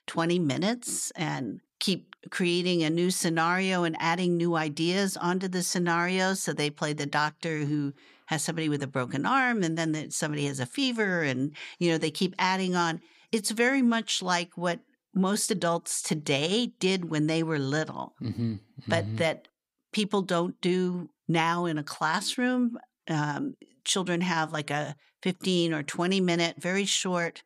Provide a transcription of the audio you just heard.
twenty minutes and keep creating a new scenario and adding new ideas onto the scenario. So they play the doctor who has somebody with a broken arm, and then somebody has a fever, and you know they keep adding on. It's very much like what most adults today did when they were little, mm-hmm. but mm-hmm. that people don't do. Now, in a classroom, um, children have like a 15 or 20 minute, very short